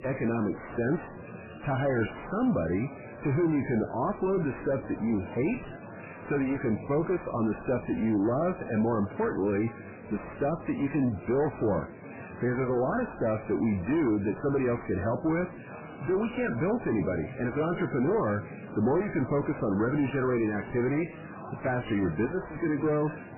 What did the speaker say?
economic sense to hire somebody to whom you can offload the stuff that you hate so that you can focus on the stuff that you love, and more importantly, the stuff that you can bill for. Because there's a lot of stuff that we do that somebody else can help with that we can't bill to anybody. And as an entrepreneur, the more you can focus on revenue generating activity, the faster your business is going to grow,